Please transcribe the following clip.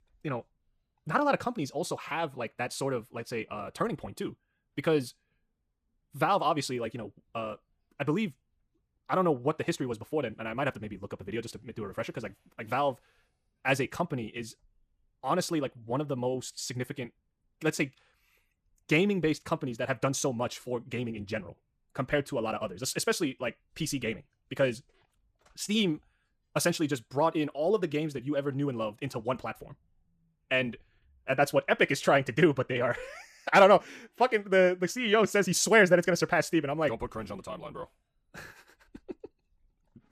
you know not a lot of companies also have like that sort of let's say uh turning point too because valve obviously like you know uh i believe i don't know what the history was before then and i might have to maybe look up a video just to do a refresher because like like valve as a company is honestly like one of the most significant let's say Gaming based companies that have done so much for gaming in general compared to a lot of others, especially like PC gaming, because Steam essentially just brought in all of the games that you ever knew and loved into one platform. And that's what Epic is trying to do, but they are, I don't know fucking the the ceo says he swears that it's gonna surpass Steam. And i'm like don't put cringe on the timeline bro